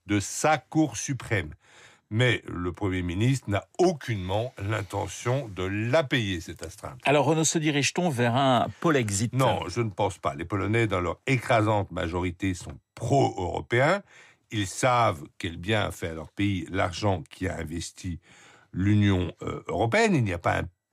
de sa Cour suprême. Mais le Premier ministre n'a aucunement l'intention de la payer, cette astreinte. Alors, ne se dirige-t-on vers un pôle exit Non, je ne pense pas. Les Polonais, dans leur écrasante majorité, sont pro-européens. Ils savent quel bien a fait à leur pays l'argent qui a investi l'Union européenne. Il n'y a pas un